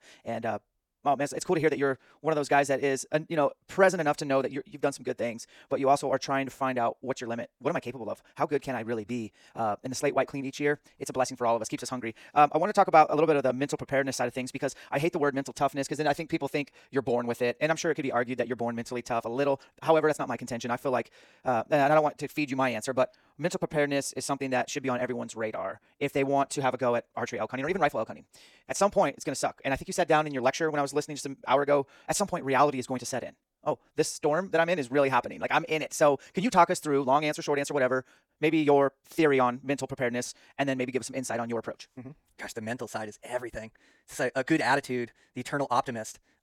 and uh, oh man it's, it's cool to hear that you're one of those guys that is and uh, you know present enough to know that you're, you've you done some good things but you also are trying to find out what's your limit what am i capable of how good can i really be in uh, the slate white clean each year it's a blessing for all of us keeps us hungry um, i want to talk about a little bit of the mental preparedness side of things because i hate the word mental toughness because then i think people think you're born with it and i'm sure it could be argued that you're born mentally tough a little however that's not my contention i feel like uh, and i don't want to feed you my answer but mental preparedness is something that should be on everyone's radar if they want to have a go at archery elk hunting or even rifle elk hunting at some point it's going to suck and i think you said down in your lecture when i was listening just an hour ago at some point reality is going to set in oh this storm that i'm in is really happening like i'm in it so can you talk us through long answer short answer whatever maybe your theory on mental preparedness and then maybe give us some insight on your approach. Mm-hmm. Gosh, the mental side is everything. It's a, a good attitude, the eternal optimist.